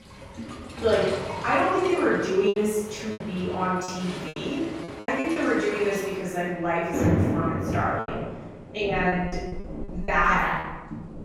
like i don't think they were doing this to be on tv i think they were doing this because like life is a performance darling and that okay.